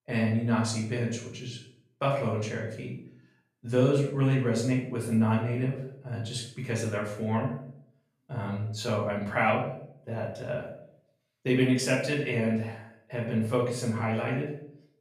and unasi bench which is buffalo and cherokee those really resonate with the non-native uh, just because of their form um, so i'm proud that uh, they've been accepted and have been focused and highlighted